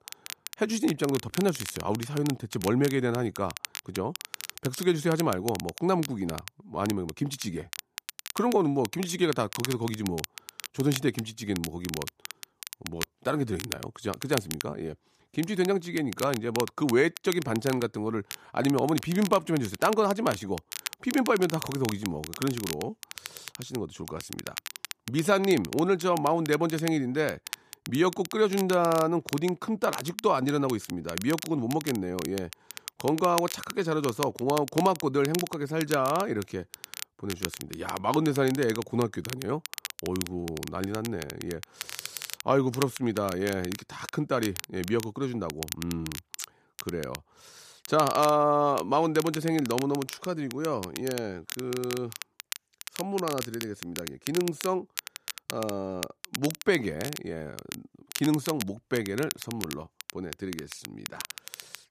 해주신 입장도 더 편할 수 있어요 아 우리 사회는 대체 뭘 먹여야 되나 하니까 그죠 백숙해 주세요 하지 말고 뭐 콩나물국이나 뭐 아니면 뭐 김치찌개 그런 거는 뭐 김치찌개가 다 거기서 거기지 뭐 조선시대 김치찌개는 뭐 거기 뭐뭐 뭐 다른 게 들어있나요 그지 않습니까 예 김치된장찌개니까 이제뭐그 외적인 반찬 같은 거를 아니면 어머니 비빔밥 좀 해주세요 딴건 하지 마시고 비빔밥이면 다 거기서 거기지 뭐 그런 식으로 하시는 것도 좋을 것 같습니다. 미사님, 오늘 저 마운 네 번째 생일인데 미역국 끓여준다는 고딩 큰딸 아직도 안 일어나고 있습니다. 미역국은 못 먹겠네요. 예, 건강하고 착하게 자라줘서 고맙고늘 행복하게 살자 이렇게 보내주셨습니다. 야, 마운 네 살인데 애가 고등학교 다녀요 어이구 난리났네. 예, 아이고 부럽습니다. 예, 이렇게 다큰 딸이 예, 미역국 끓여준다고. 음, 그래요. 자, 아, 마운 네 번째 생일 너무너무 축하드리고요. 예, 그 선물 하나 드려야겠습니다. 되 예. 기능성 어 목베개, 예, 기능성 목베개를 선물로 보내드리겠습니다.